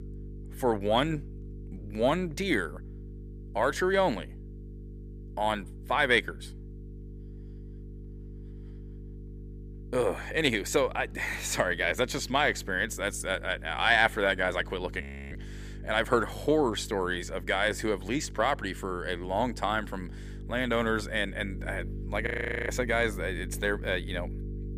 for one one deer, archery only, on five acres. Oh, anywho. So I, sorry guys, that's just my experience. That's I, I, I, after that guys, I quit looking and I've heard horror stories of guys who have leased property for a long time from landowners. And, and uh, like I said, guys, it's their, uh, you know,